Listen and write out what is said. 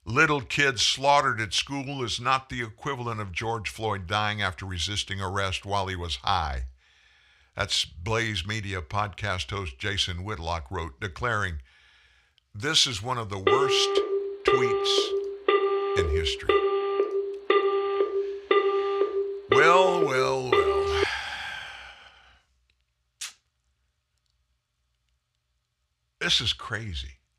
Little kids slaughtered at school is not the equivalent of George Floyd dying after resisting arrest while he was high. That's Blaze Media podcast host Jason Whitlock wrote, declaring, This is one of the worst tweets in history. Well, well, well. This is crazy.